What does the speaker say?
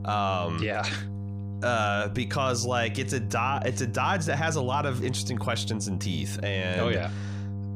um yeah uh, because like it's a Do- it's a dodge that has a lot of interesting questions and teeth and oh, yeah.